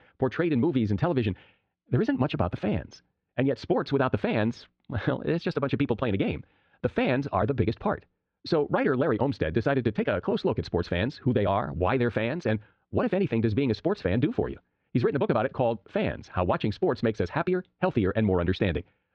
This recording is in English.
portrayed in movies and television there isn't much about the fans and yet sports without the fans well it's just a bunch of people playing a game the fans are the biggest part so writer Larry Olmstead decided to take a close look at sports fans who they are why they're fans and what, if anything, does being a sports fan do for you? He's written a book about it called Fans How Watching Sports Makes Us Happier, Healthier, and More Understanding.